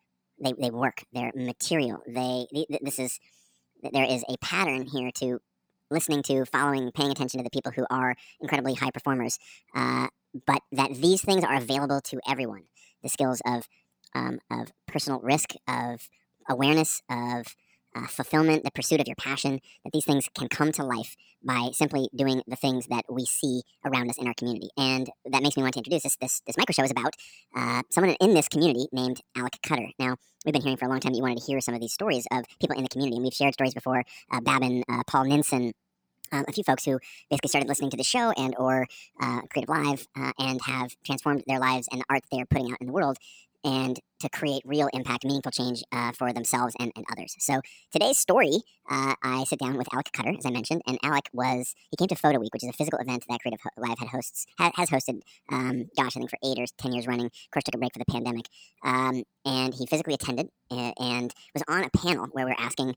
they they work, they're material. They the, th- this is there is a pattern here to listening to, following, paying attention to the people who are incredibly high performers. Uh but that these things are available to everyone the skills of, um, of personal risk, of awareness, of uh, fulfillment, the pursuit of your passion, that these things can come to life by simply doing the things that we see around us in our community. And that makes me want to introduce this, this, this micro show is about. Uh, someone in this community named Alec Cutter. Now, we've been hearing for a long time that you wanted to hear some of these stories of people in the community, and we've shared stories before. Uh, Babin, uh, Paul Ninsen, um, a few folks who basically started listening to the show and/or uh, Creative Live uh, and have transformed their lives and the art that they are putting out in the world, and. To create real impact, meaningful change uh, for themselves and and others. So, today's story, uh, I sit down with Alec Cutter, as I mentioned, and Alec was he came to Photo Week, which is a physical event that Creative Ho- Live had hosts ha- has hosted. Um, gosh, I think for eight or ten years running. Of course, took a break for the pandemic, um, and he physically attended and, and was on a panel where we we're asking.